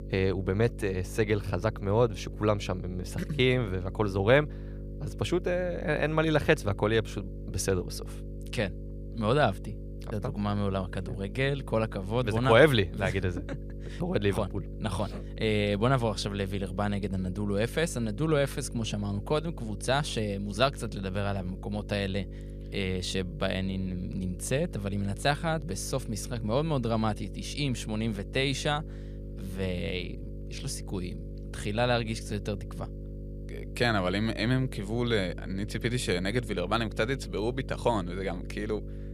הוא באמת סגל חזק מאוד, ושכולם שם משחקים והכל זורם, אז פשוט אין מה ללחץ והכל יהיה פשוט בסדר בסוף. כן, מאוד אהבתי. זו דוגמה מעולם הכדורגל, כל הכבוד. וזה כואב לי להגיד את זה, זה פורד לאיוונפול. נכון, נכון. בוא נעבור עכשיו לווילר, נגד הנדולו אפס. הנדולו אפס, כמו שאמרנו קודם, קבוצה שמוזר קצת לדבר עליה במקומות האלה. שבהן היא נמצאת, אבל היא מנצחת בסוף משחק מאוד מאוד דרמטי, 90, 89, ויש לה סיכוי. תחילה להרגיש קצת יותר תקווה. כן, אבל אם הם קיבלו, אני ציפיתי שנגד וילרבן הם קצת יצברו ביטחון, וזה גם כאילו,